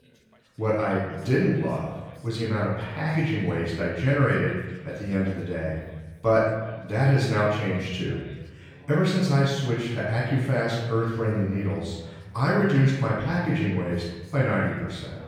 What I didn't love. Was the amount of packaging waste I generated at the end of the day. But that has now changed too. Ever since I switched to AccuFast earth friendly needles, I reduced my packaging waste by